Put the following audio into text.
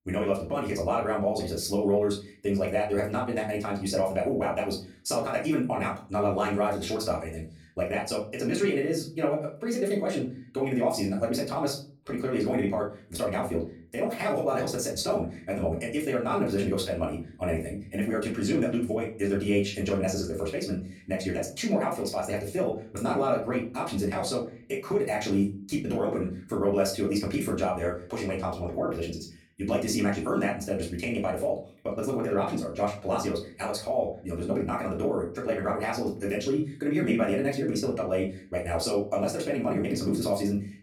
We know he loves to bunt. He hits a lot of ground balls, like you said, slow rollers, things like that. There have not been that many times that you said off the bat, oh, wow, that was solid contact, even on an out not a lot of line drives or the shortstop or anything like that so it's a mystery and it is you know a, a pretty significant question going into the off season like we said thomas pretty clearly is going to be part of the starting outfield they don't have a whole lot else that's set in stone at the moment. And if they are not in a position to go spend money on anything, and if we are to presume that Luke Voigt is their DH and Joey Manessis is their first baseman next year, that's two more outfield spots they have to fill with not a lot of great options in-house. So it could actually keep the door open for Robles to at least compete for a job there, pushing Lane Thomas to one of the corner positions. It's You'd like to see him actually earn that instead of just retaining it by default. But let's look at what the other options are. Josh Palacios, Alex Call, you know, there's nobody knocking on the door at triple I mean, Robert Hassel is eventually gonna be here, maybe by the end of next year, but he's still at double A right now. So unless they're spending money or making some moves this offseason,